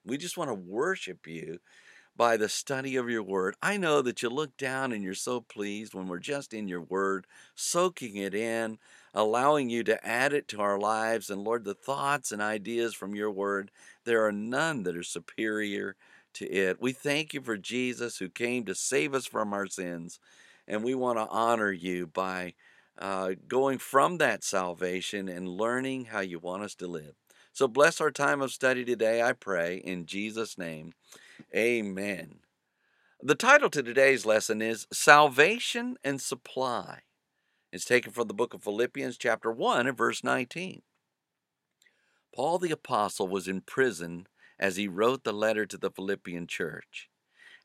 We just want to worship you by the study of your word. I know that you look down and you're so pleased when we're just in your word, soaking it in, allowing you to add it to our lives. And Lord, the thoughts and ideas from your word, there are none that are superior to it. We thank you for Jesus who came to save us from our sins. And we want to honor you by. Uh, going from that salvation and learning how you want us to live. So, bless our time of study today, I pray, in Jesus' name. Amen. The title to today's lesson is Salvation and Supply. It's taken from the book of Philippians, chapter 1, and verse 19. Paul the Apostle was in prison as he wrote the letter to the Philippian church.